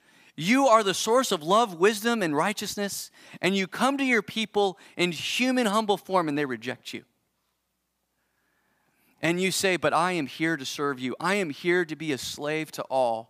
You are the source of love, wisdom, and righteousness, and you come to your people in human, humble form, and they reject you. And you say, but I am here to serve you. I am here to be a slave to all.